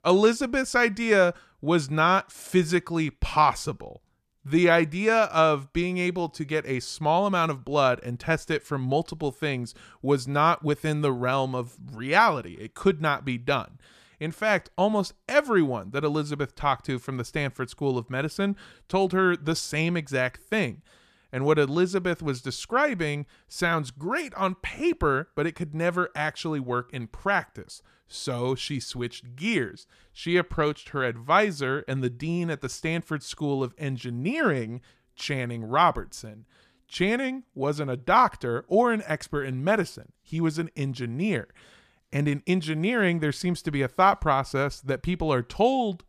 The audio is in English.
Elizabeth's idea was not physically possible. The idea of being able to get a small amount of blood and test it for multiple things was not within the realm of reality, it could not be done. In fact, almost everyone that Elizabeth talked to from the Stanford School of Medicine told her the same exact thing. And what Elizabeth was describing sounds great on paper, but it could never actually work in practice. So she switched gears. She approached her advisor and the dean at the Stanford School of Engineering, Channing Robertson. Channing wasn't a doctor or an expert in medicine, he was an engineer. And in engineering, there seems to be a thought process that people are told